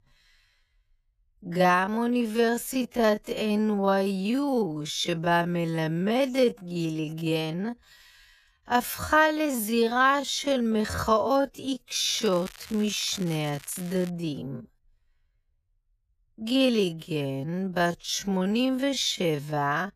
גם אוניברסיטת NYU, שבה מלמדת גיליגן, הפכה לזירה של מחאות עיקשות משני הצדדים. גיליגן, בת 87,